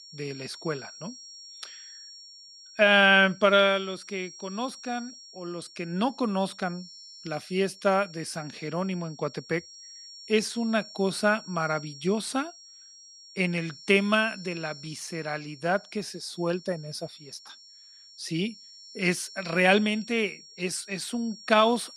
de la escuela, ¿no? Uh, para los que conozcan o los que no conozcan la fiesta de San Jerónimo en Coatepec, es una cosa maravillosa en el tema de la visceralidad que se suelta en esa fiesta, ¿sí? Es realmente, es, es un caos